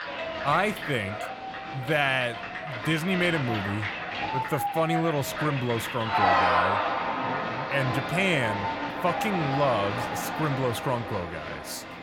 I think that Disney made a movie with the funny little Scrimblow, Scrunklo guy, mm-hmm, mm-hmm. and Japan fucking loves Scrimblow, Scrunklo guys.